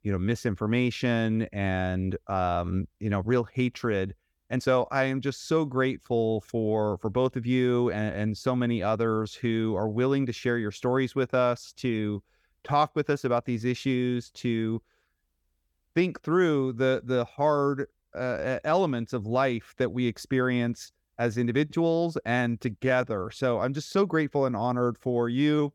you know misinformation and um, you know real hatred. And so I am just so grateful for, for both of you and, and so many others who are willing to share your stories with us, to talk with us about these issues, to think through the, the hard uh, elements of life that we experience as individuals and together. So I'm just so grateful and honored for you,